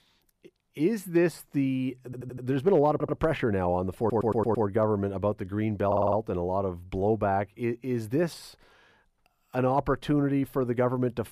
is this the there's been a lot of pressure now on the ford government about the green belt and a lot of blowback is, is this an opportunity for the government to